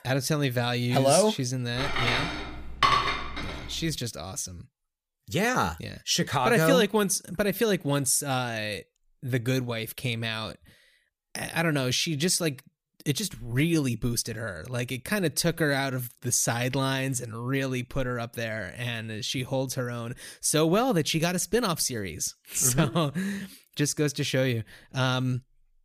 Adam's Family Values. Hello, she's in that. Yeah, yeah, she's just awesome. Yeah. yeah. Chicago. But I feel like once but I feel like once uh The Good Wife came out I don't know she just like it just really boosted her like it kind of took her out of the sidelines and really put her up there and she holds her own so well that she got a spin-off series. Mm-hmm. So just goes to show you. Um